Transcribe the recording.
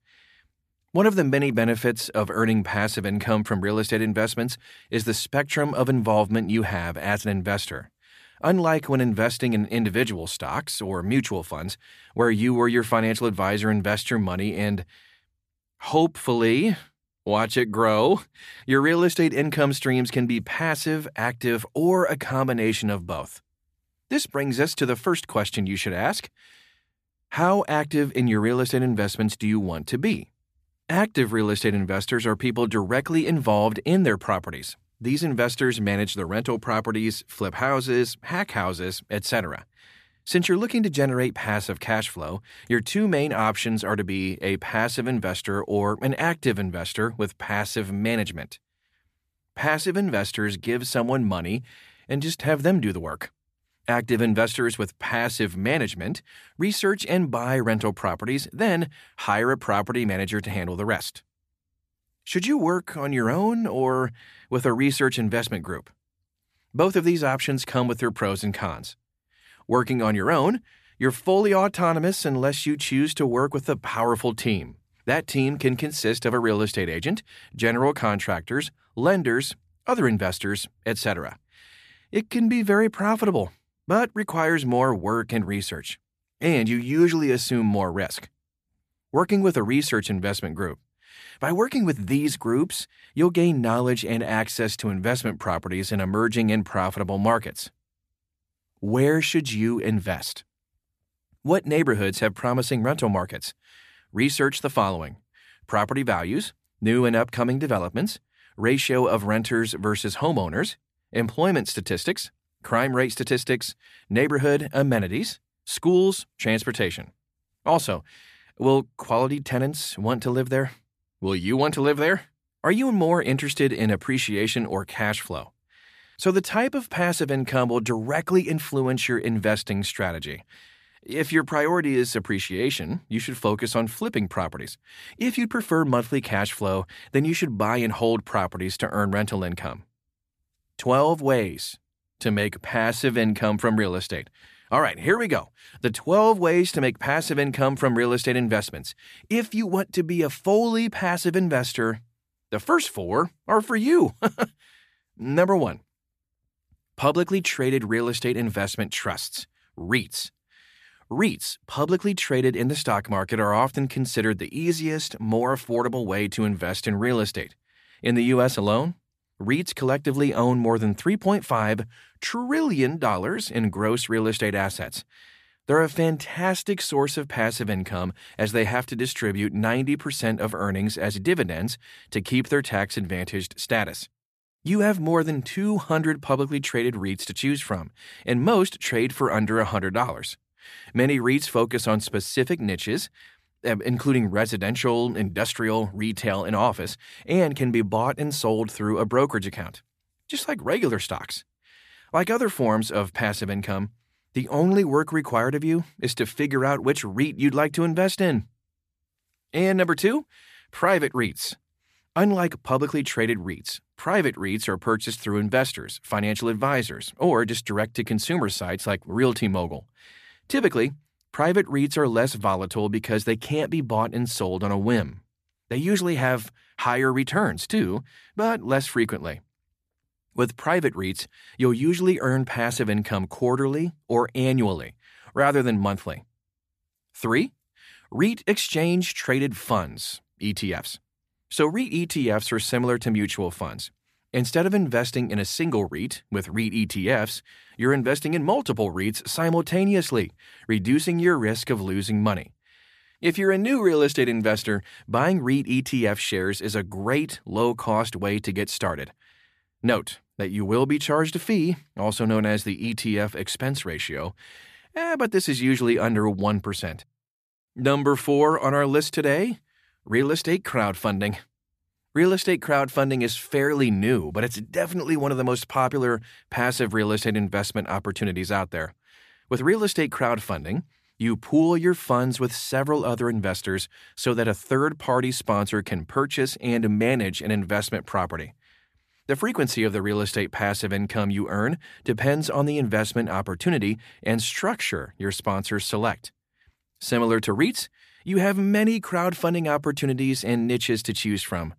One of the many benefits of earning passive income from real estate investments is the spectrum of involvement you have as an investor. Unlike when investing in individual stocks or mutual funds, where you or your financial advisor invest your money and hopefully, Watch it grow. Your real estate income streams can be passive, active, or a combination of both. This brings us to the first question you should ask How active in your real estate investments do you want to be? Active real estate investors are people directly involved in their properties. These investors manage the rental properties, flip houses, hack houses, etc. Since you're looking to generate passive cash flow, your two main options are to be a passive investor or an active investor with passive management. Passive investors give someone money and just have them do the work. Active investors with passive management research and buy rental properties, then hire a property manager to handle the rest. Should you work on your own or with a research investment group? Both of these options come with their pros and cons. Working on your own, you're fully autonomous unless you choose to work with a powerful team. That team can consist of a real estate agent, general contractors, lenders, other investors, etc. It can be very profitable, but requires more work and research, and you usually assume more risk. Working with a research investment group. By working with these groups, you'll gain knowledge and access to investment properties in emerging and profitable markets. Where should you invest? What neighborhoods have promising rental markets? Research the following property values, new and upcoming developments, ratio of renters versus homeowners, employment statistics, crime rate statistics, neighborhood amenities, schools, transportation. Also, will quality tenants want to live there? Will you want to live there? Are you more interested in appreciation or cash flow? So the type of passive income will directly influence your investing strategy. If your priority is appreciation, you should focus on flipping properties. If you'd prefer monthly cash flow, then you should buy and hold properties to earn rental income. 12 ways to make passive income from real estate. All right, here we go. The 12 ways to make passive income from real estate investments. If you want to be a fully passive investor, the first four are for you. Number one. Publicly Traded Real Estate Investment Trusts, REITs. REITs, publicly traded in the stock market, are often considered the easiest, more affordable way to invest in real estate. In the U.S. alone, REITs collectively own more than $3.5 trillion in gross real estate assets. They're a fantastic source of passive income as they have to distribute 90% of earnings as dividends to keep their tax advantaged status. You have more than 200 publicly traded REITs to choose from, and most trade for under $100. Many REITs focus on specific niches, including residential, industrial, retail, and office, and can be bought and sold through a brokerage account, just like regular stocks. Like other forms of passive income, the only work required of you is to figure out which REIT you'd like to invest in. And number two, private REITs. Unlike publicly traded REITs, private REITs are purchased through investors, financial advisors, or just direct-to-consumer sites like Realty Mogul. Typically, private REITs are less volatile because they can't be bought and sold on a whim. They usually have higher returns, too, but less frequently. With private REITs, you'll usually earn passive income quarterly or annually, rather than monthly. 3. REIT Exchange Traded Funds, ETFs. So, REIT ETFs are similar to mutual funds. Instead of investing in a single REIT with REIT ETFs, you're investing in multiple REITs simultaneously, reducing your risk of losing money. If you're a new real estate investor, buying REIT ETF shares is a great, low cost way to get started. Note that you will be charged a fee, also known as the ETF expense ratio, eh, but this is usually under 1%. Number four on our list today. Real estate crowdfunding. Real estate crowdfunding is fairly new, but it's definitely one of the most popular passive real estate investment opportunities out there. With real estate crowdfunding, you pool your funds with several other investors so that a third party sponsor can purchase and manage an investment property. The frequency of the real estate passive income you earn depends on the investment opportunity and structure your sponsors select. Similar to REITs, you have many crowdfunding opportunities and niches to choose from.